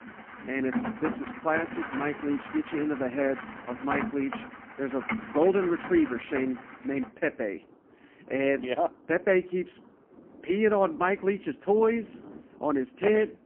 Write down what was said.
and it's this is classic Mike Leach get you into the head of Mike Leach there's a golden retriever Shane named pepe and yeah. pepe keeps peeing on mike leach's toys on his tent